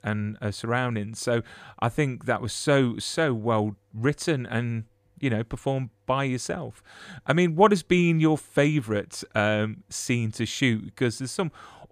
and her surroundings so i think that was so so well written and you know performed by yourself i mean what has been your favourite um, scene to shoot because there's some